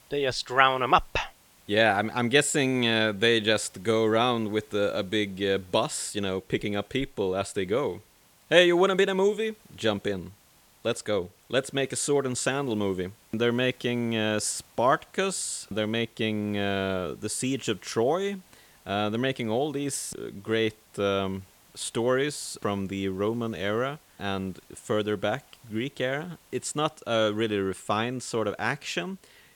They just round them up. Yeah, I'm, I'm guessing uh, they just go around with a, a big uh, bus, you know, picking up people as they go. Hey, you wanna be in a movie? Jump in. Let's go. Let's make a sword and sandal movie. They're making uh, Spartacus, they're making uh, The Siege of Troy, uh, they're making all these great um, stories from the Roman era and further back, Greek era. It's not a really refined sort of action.